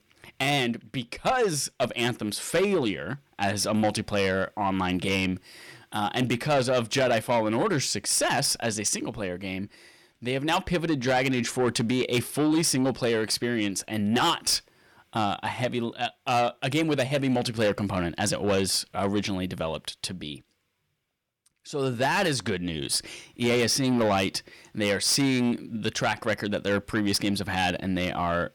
And because of Anthem's failure as a multiplayer online game, uh, and because of Jedi Fallen Order's success as a single player game, they have now pivoted Dragon Age 4 to be a fully single player experience and not uh, a, heavy, uh, uh, a game with a heavy multiplayer component as it was originally developed to be. So that is good news. EA is seeing the light. They are seeing the track record that their previous games have had, and they are